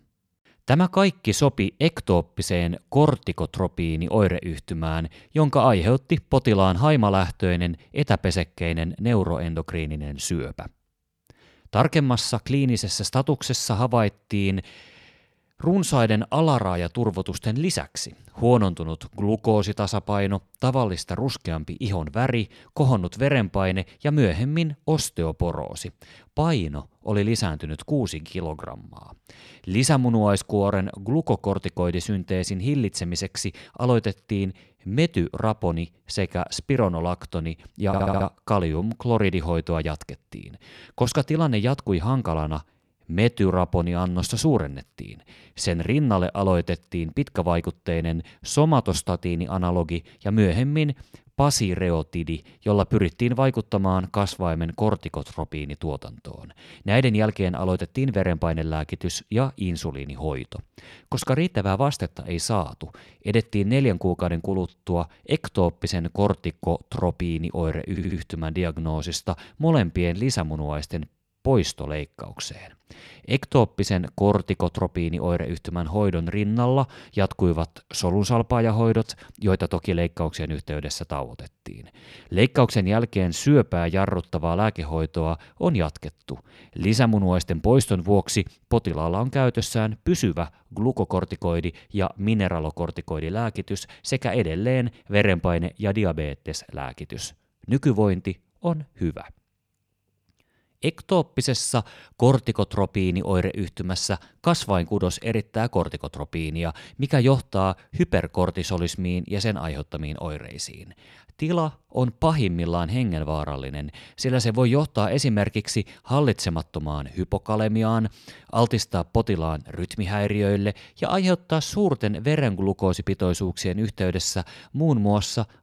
Tämä kaikki sopi ektooppiseen kortikotropiini-oireyhtymään, jonka aiheutti potilaan haimalähtöinen etäpesekkeinen neuroendokriininen syöpä. Tarkemmassa kliinisessä statuksessa havaittiin Runsaiden alaraajaturvotusten lisäksi huonontunut glukoositasapaino, tavallista ruskeampi ihon väri, kohonnut verenpaine ja myöhemmin osteoporoosi. Paino oli lisääntynyt 6 kg. Lisämunuaiskuoren glukokortikoidisynteesin hillitsemiseksi aloitettiin metyraponi sekä spironolaktoni ja kaliumkloridihoitoa jatkettiin. Koska tilanne jatkui hankalana, metyraponi annosta suurennettiin. Sen rinnalle aloitettiin pitkävaikutteinen somatostatini analogi ja myöhemmin pasireotidi, jolla pyrittiin vaikuttamaan kasvaimen kortikotropiinituotantoon. Näiden jälkeen aloitettiin verenpainelääkitys ja insuliinihoito. Koska riittävää vastetta ei saatu, edettiin neljän kuukauden kuluttua ektooppisen kortikotropiinioireyhtymän diagnoosista molempien lisämunuaisten poistoleikkaukseen. Ektooppisen kortikotropiinioireyhtymän hoidon rinnalla jatkuivat solunsalpaajahoidot, joita toki leikkauksien yhteydessä tavoitettiin. Leikkauksen jälkeen syöpää jarruttavaa lääkehoitoa on jatkettu. Lisämunuaisten poiston vuoksi potilaalla on käytössään pysyvä glukokortikoidi- ja mineralokortikoidilääkitys sekä edelleen verenpaine- ja diabeteslääkitys. Nykyvointi on hyvä. Ektooppisessa kortikotropiinioireyhtymässä kasvainkudos erittää kortikotropiinia, mikä johtaa hyperkortisolismiin ja sen aiheuttamiin oireisiin. Tila on pahimmillaan hengenvaarallinen, sillä se voi johtaa esimerkiksi hallitsemattomaan hypokalemiaan, altistaa potilaan rytmihäiriöille ja aiheuttaa suurten veren yhteydessä muun muassa